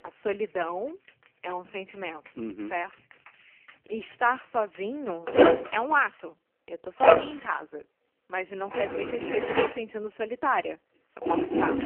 A solidão é um sentimento, uh-huh. certo? E estar sozinho é um ato. Eu tô sozinha em casa. Mas não quer dizer que eu esteja me sentindo solitária. Eu posso estar